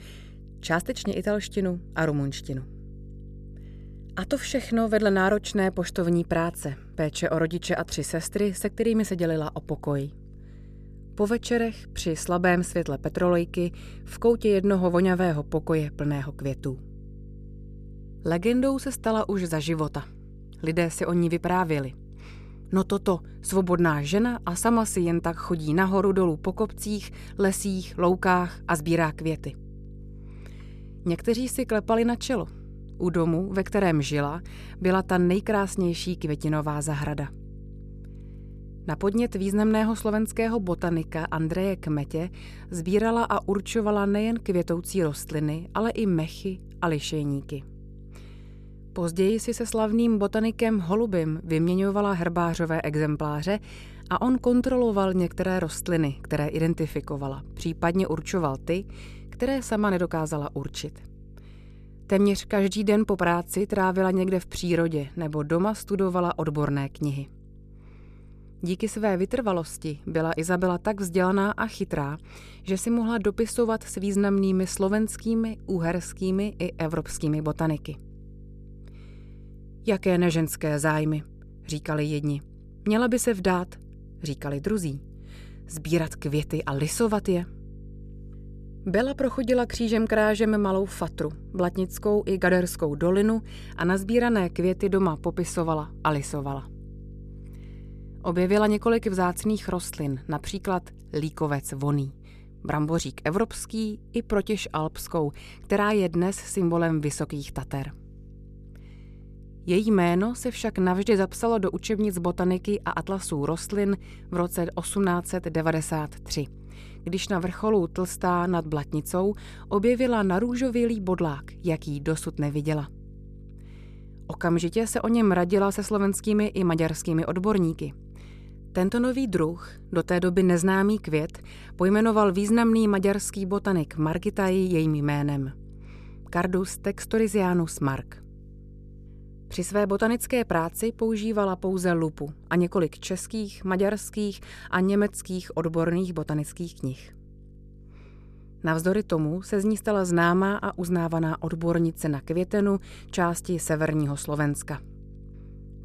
částečně italštinu a rumunštinu. A to všechno vedle náročné poštovní práce, péče o rodiče a tři sestry, se kterými se dělila o pokoj. Po večerech při slabém světle petrolejky v koutě jednoho voňavého pokoje plného květů. Legendou se stala už za života, lidé si o ní vyprávěli. No toto, svobodná žena a sama si jen tak chodí nahoru dolů po kopcích, lesích, loukách a sbírá květy. Někteří si klepali na čelo. U domu, ve kterém žila, byla ta nejkrásnější květinová zahrada. Na podnět významného slovenského botanika Andreje Kmetě sbírala a určovala nejen květoucí rostliny, ale i mechy a lišejníky. Později si se slavným botanikem Holubim vyměňovala herbářové exempláře a on kontroloval některé rostliny, které identifikovala, případně určoval ty, které sama nedokázala určit. Téměř každý den po práci trávila někde v přírodě nebo doma studovala odborné knihy. Díky své vytrvalosti byla Izabela tak vzdělaná a chytrá, že si mohla dopisovat s významnými slovenskými, uherskými i evropskými botaniky. Jaké neženské zájmy, říkali jedni. Měla by se vdát, říkali druzí. Zbírat květy a lisovat je. Bela prochodila křížem krážem malou fatru, blatnickou i gaderskou dolinu a nazbírané květy doma popisovala a lisovala. Objevila několik vzácných rostlin, například líkovec voný, brambořík evropský i protiž alpskou, která je dnes symbolem vysokých tater. Její jméno se však navždy zapsalo do učebnic botaniky a atlasů rostlin v roce 1893. Když na vrcholu tlstá nad blatnicou, objevila narůžovělý bodlák, jaký dosud neviděla. Okamžitě se o něm radila se slovenskými i maďarskými odborníky. Tento nový druh, do té doby neznámý květ, pojmenoval významný maďarský botanik Margitaji jejím jménem. Cardus textorizianus mark. Při své botanické práci používala pouze lupu a několik českých, maďarských a německých odborných botanických knih. Navzdory tomu se z ní stala známá a uznávaná odbornice na květenu části severního Slovenska.